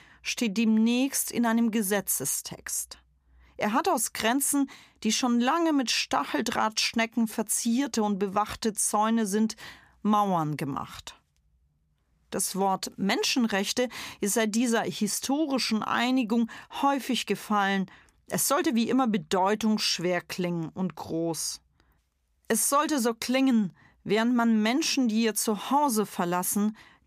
steht demnächst in einem Gesetzestext. Er hat aus Grenzen, die schon lange mit Stacheldrahtschnecken verzierte und bewachte Zäune sind, Mauern gemacht. Das Wort Menschenrechte ist seit dieser historischen Einigung häufig gefallen, es sollte wie immer Bedeutung schwer klingen und groß. Es sollte so klingen, während man Menschen, die ihr Zuhause verlassen,